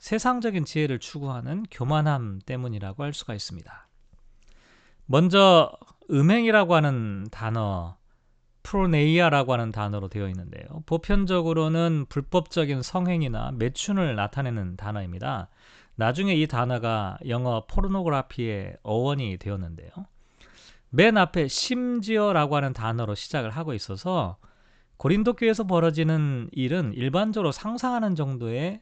세상적인 지혜를 추구하는 교만함 때문이라고 할 수가 있습니다. 먼저 음행이라고 하는 단어. 프로네이아라고 하는 단어로 되어 있는데요. 보편적으로는 불법적인 성행이나 매춘을 나타내는 단어입니다. 나중에 이 단어가 영어 포르노그라피의 어원이 되었는데요. 맨 앞에 심지어라고 하는 단어로 시작을 하고 있어서 고린도교에서 벌어지는 일은 일반적으로 상상하는 정도의